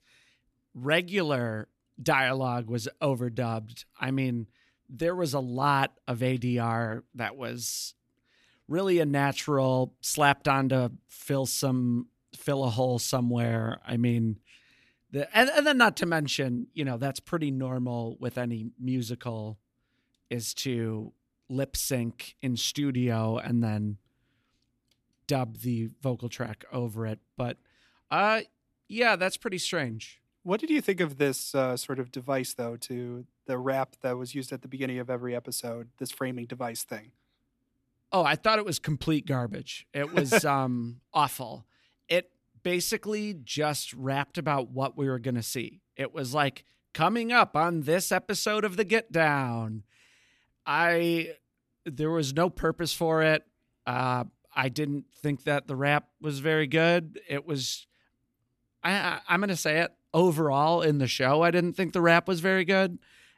regular dialogue was overdubbed i mean there was a lot of adr that was really a natural slapped on to fill some fill a hole somewhere i mean the, and, and then not to mention, you know that's pretty normal with any musical is to lip sync in studio and then dub the vocal track over it. But uh, yeah, that's pretty strange. What did you think of this uh, sort of device though to the rap that was used at the beginning of every episode, this framing device thing? Oh, I thought it was complete garbage. It was um, awful basically just rapped about what we were going to see it was like coming up on this episode of the get down i there was no purpose for it uh, i didn't think that the rap was very good it was i, I i'm going to say it overall in the show i didn't think the rap was very good